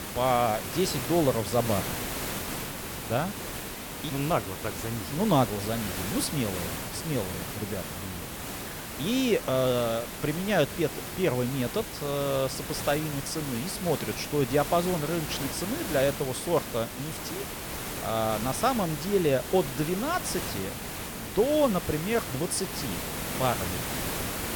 по 10 долларов за баррель. Да? И, ну, нагло так занизили. Ну, нагло занизили. Ну, смелые. Смелые ребята были. И э, применяют пет- первый метод э, сопоставимой цены и смотрят, что диапазон рыночной цены для этого сорта нефти на самом деле от 12 до, например, 20 баррелей.